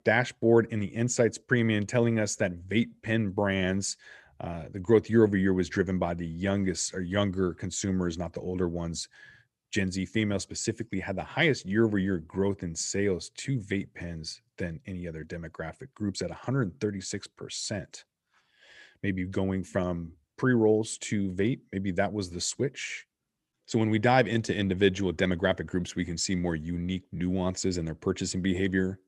dashboard in the Insights Premium telling us that vape pen brands, uh, the growth year over year was driven by the youngest or younger consumers, not the older ones gen z female specifically had the highest year over year growth in sales to vape pens than any other demographic groups at 136% maybe going from pre-rolls to vape maybe that was the switch so, when we dive into individual demographic groups, we can see more unique nuances in their purchasing behavior.